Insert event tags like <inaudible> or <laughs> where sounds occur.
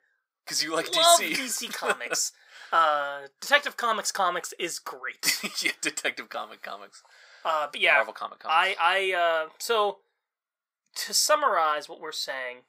cuz you like DC. <laughs> DC. comics. Uh Detective Comics comics is great. <laughs> yeah, Detective comic comics. Uh but yeah. Marvel comic comics. I I uh so to summarize what we're saying,